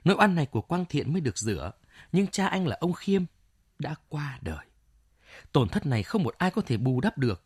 nỗi oan này của quang thiện mới được rửa nhưng cha anh là ông khiêm đã qua đời tổn thất này không một ai có thể bù đắp được